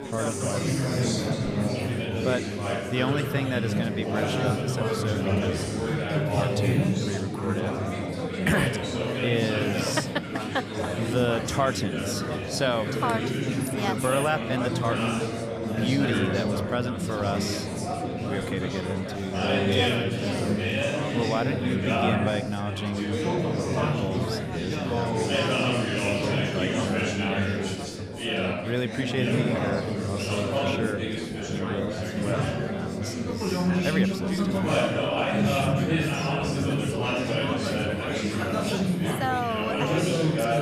part of why we played on that yeah, yeah. but the only thing that is going to be british about this episode because we had to re-record it dana is the tartans so tartans yes. the burlap and the tartan beauty that was present for us we okay to get into your aunt now get in get in okay. well why don't you begin by acknowledging what love bulbs is and how we came to invite her and i really appreciated meeting her and i'll say for sure you will as well um, this is every episode is different and why don't you say a bit about your aunt sure so um,